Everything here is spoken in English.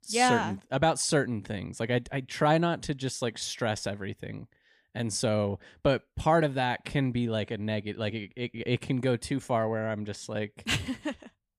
yeah. certain about certain things. Like I I try not to just like stress everything. And so but part of that can be like a negative like it, it it can go too far where I'm just like